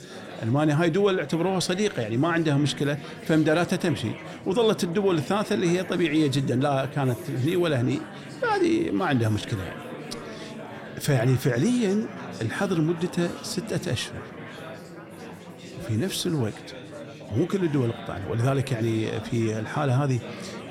المانيا هاي دول اعتبروها صديقه يعني ما عندها مشكله فامداداتها تمشي، وظلت الدول الثالثه اللي هي طبيعيه جدا لا كانت هني ولا هني، فهذه ما عندها مشكله يعني. فيعني فعليا الحظر مدته سته اشهر. وفي نفس الوقت مو كل الدول قطعنا ولذلك يعني في الحالة هذه